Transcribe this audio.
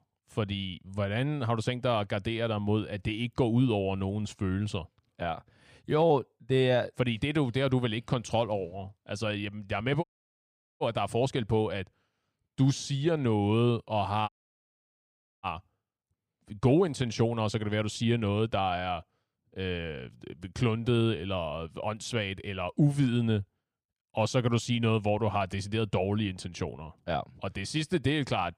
fordi hvordan har du tænkt dig at gardere dig mod, at det ikke går ud over nogens følelser? Ja. Jo, det er... Fordi det, du, det har du vel ikke kontrol over. Altså, jeg er med på, at der er forskel på, at du siger noget og har gode intentioner, og så kan det være, at du siger noget, der er øh, kluntet eller åndssvagt eller uvidende. Og så kan du sige noget, hvor du har decideret dårlige intentioner. Ja. Og det sidste, del, klart,